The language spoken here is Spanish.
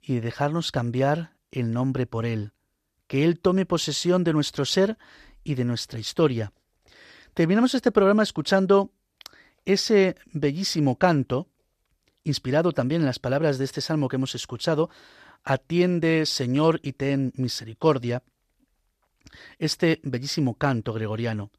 y de dejarnos cambiar el nombre por Él. Que Él tome posesión de nuestro ser y de nuestra historia. Terminamos este programa escuchando ese bellísimo canto, Inspirado también en las palabras de este salmo que hemos escuchado, atiende Señor y ten misericordia este bellísimo canto gregoriano,